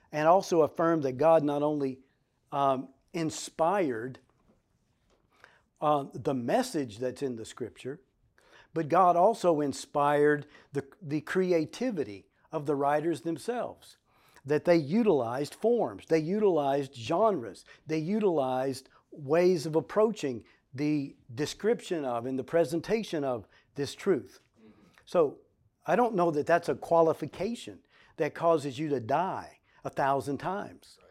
And also affirmed that God not only um, inspired uh, the message that's in the scripture, but God also inspired the, the creativity of the writers themselves. That they utilized forms, they utilized genres, they utilized ways of approaching the description of and the presentation of this truth. So I don't know that that's a qualification that causes you to die. A thousand times.